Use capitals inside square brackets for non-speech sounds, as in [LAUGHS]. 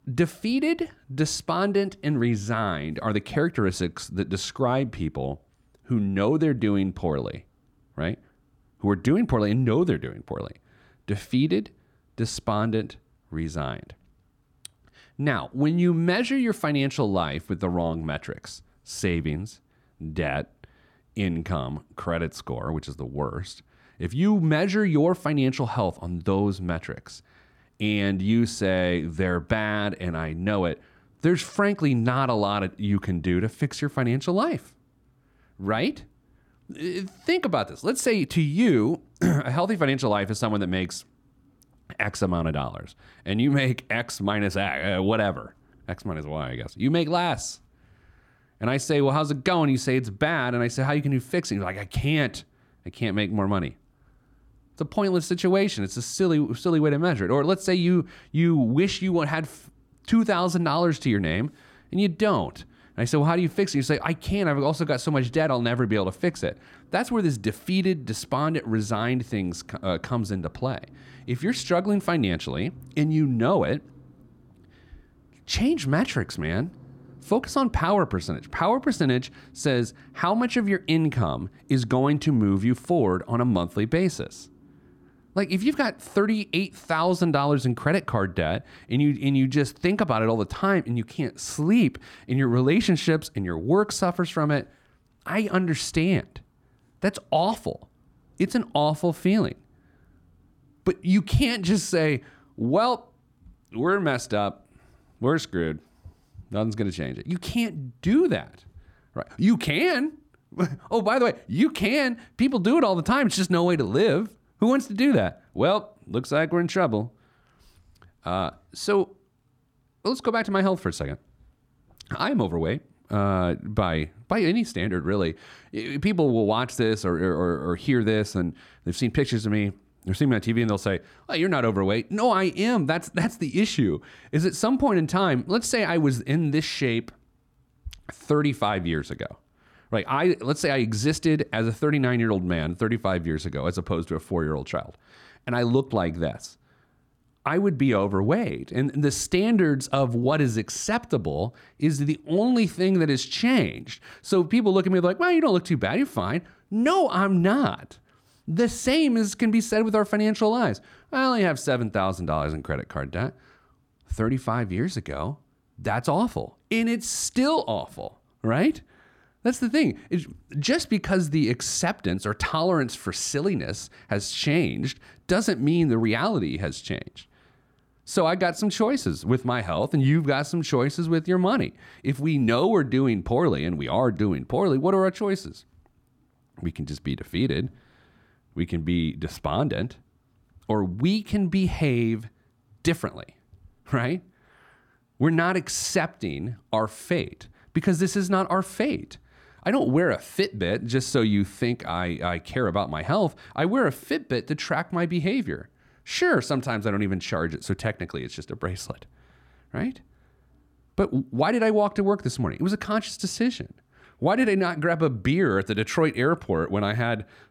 defeated despondent and resigned are the characteristics that describe people who know they're doing poorly right who are doing poorly and know they're doing poorly defeated despondent resigned now when you measure your financial life with the wrong metrics savings debt income credit score which is the worst if you measure your financial health on those metrics, and you say they're bad, and I know it, there's frankly not a lot you can do to fix your financial life, right? Think about this. Let's say to you, [CLEARS THROAT] a healthy financial life is someone that makes X amount of dollars, and you make X minus whatever X minus Y, I guess you make less. And I say, well, how's it going? You say it's bad, and I say, how can you can do fixing? Like I can't, I can't make more money. It's a pointless situation. It's a silly, silly way to measure it. Or let's say you you wish you had two thousand dollars to your name, and you don't. And I say, well, how do you fix it? You say, I can't. I've also got so much debt; I'll never be able to fix it. That's where this defeated, despondent, resigned things uh, comes into play. If you're struggling financially and you know it, change metrics, man. Focus on power percentage. Power percentage says how much of your income is going to move you forward on a monthly basis. Like if you've got thirty-eight thousand dollars in credit card debt and you and you just think about it all the time and you can't sleep and your relationships and your work suffers from it, I understand. That's awful. It's an awful feeling. But you can't just say, Well, we're messed up, we're screwed, nothing's gonna change it. You can't do that. Right. You can. [LAUGHS] oh, by the way, you can. People do it all the time. It's just no way to live. Who wants to do that? Well, looks like we're in trouble. Uh, so let's go back to my health for a second. I'm overweight uh, by, by any standard, really. People will watch this or, or, or hear this and they've seen pictures of me, they're seeing me on TV and they'll say, "Oh, you're not overweight. No, I am. That's, that's the issue. Is at some point in time, let's say I was in this shape 35 years ago. Right, I, let's say I existed as a 39-year-old man 35 years ago, as opposed to a four-year-old child, and I looked like this. I would be overweight, and the standards of what is acceptable is the only thing that has changed. So people look at me like, "Well, you don't look too bad. You're fine." No, I'm not. The same as can be said with our financial lives. I only have seven thousand dollars in credit card debt. 35 years ago, that's awful, and it's still awful. Right? That's the thing. It's just because the acceptance or tolerance for silliness has changed doesn't mean the reality has changed. So, I got some choices with my health, and you've got some choices with your money. If we know we're doing poorly, and we are doing poorly, what are our choices? We can just be defeated, we can be despondent, or we can behave differently, right? We're not accepting our fate because this is not our fate i don't wear a fitbit just so you think I, I care about my health i wear a fitbit to track my behavior sure sometimes i don't even charge it so technically it's just a bracelet right but why did i walk to work this morning it was a conscious decision why did i not grab a beer at the detroit airport when i had